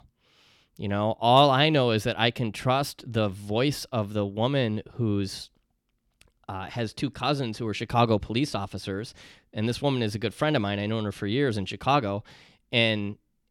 you know all I know is that I can trust the voice of the woman who's uh, has two cousins who are Chicago police officers and this woman is a good friend of mine. I known her for years in Chicago and